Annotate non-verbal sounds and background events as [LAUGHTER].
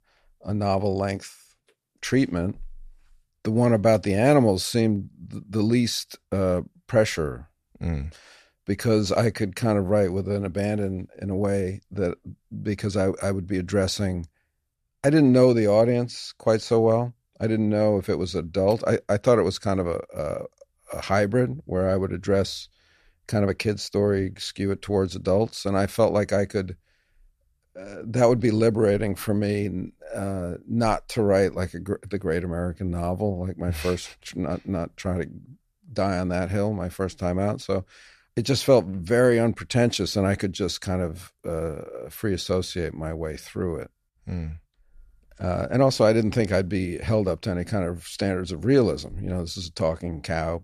a novel length treatment, the one about the animals seemed the least uh, pressure, mm. because I could kind of write with an abandon in a way that because I I would be addressing. I didn't know the audience quite so well. I didn't know if it was adult. I, I thought it was kind of a, a a hybrid where I would address kind of a kid's story skew it towards adults, and I felt like I could uh, that would be liberating for me uh, not to write like a, the great American novel, like my first [LAUGHS] not not trying to die on that hill, my first time out. So it just felt very unpretentious, and I could just kind of uh, free associate my way through it. Mm. Uh, and also, I didn't think I'd be held up to any kind of standards of realism. You know, this is a talking cow,